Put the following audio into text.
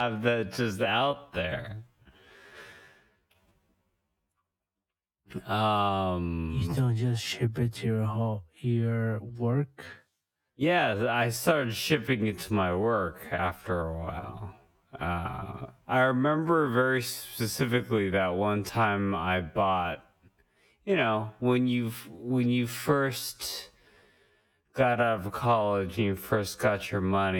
that just out there. Um, you don't just ship it to your home, your work. Yeah, I started shipping it to my work after a while. Uh, I remember very specifically that one time I bought you know when you when you first got out of college and you first got your